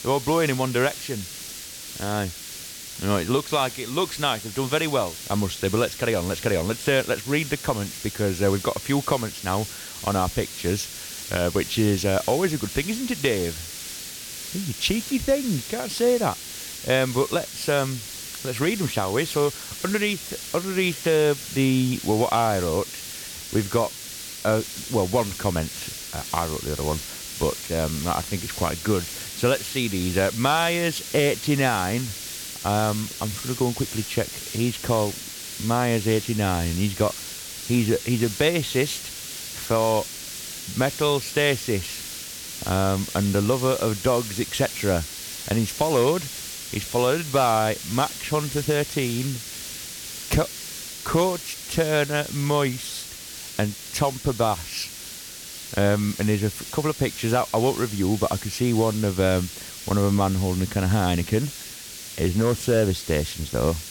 all blowing in one direction. Aye, no, It looks like it looks nice. They've done very well. I must say. But let's carry on. Let's carry on. Let's uh, let's read the comments because uh, we've got a few comments now on our pictures, uh, which is uh, always a good thing, isn't it, Dave? You cheeky thing! You can't say that. Um, but let's um, let's read them, shall we? So underneath underneath uh, the well, what I wrote, we've got. Uh, well, one comment. I wrote the other one, but um, I think it's quite good. So let's see these. Uh, Myers 89. Um, I'm just going to go and quickly check. He's called Myers 89, and he's got. He's a he's a bassist for Metal Stasis, um, and a lover of dogs, etc. And he's followed. He's followed by Max Hunter 13, Co- Coach Turner Moise. And Tom Um and there's a f- couple of pictures. I-, I won't review, but I can see one of um, one of a man holding a kind of Heineken. There's no service stations though.